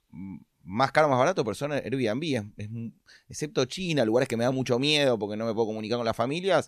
más caro o más barato, pero son Airbnb, es, es, excepto China, lugares que me da mucho miedo porque no me puedo comunicar con las familias.